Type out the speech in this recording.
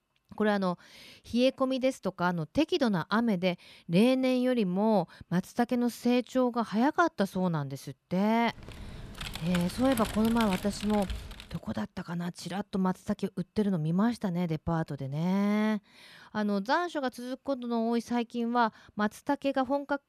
これあの冷え込みですとかあの適度な雨で例年よりも松茸の成長が早かったそうなんですって、えー、そういえばこの前私もどこだったかなちらっと松茸売ってるの見ましたねデパートでねあの残暑が続くことの多い最近は松茸が本格